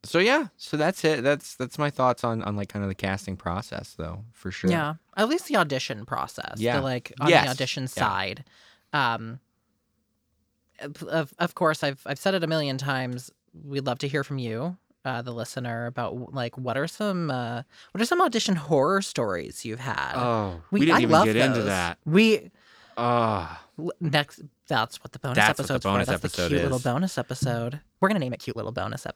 so yeah, so that's it. That's that's my thoughts on on like kind of the casting process though, for sure. Yeah. At least the audition process. Yeah, the, like on yes. the audition side. Yeah. Um of of course I've I've said it a million times, we'd love to hear from you, uh, the listener about like what are some uh, what are some audition horror stories you've had? Oh, we, we didn't I even love get those. into that. We uh next that's what the bonus, episode's what the bonus for. episode is. That's the bonus episode. little bonus episode. Mm-hmm. We're gonna name it "Cute Little Bonus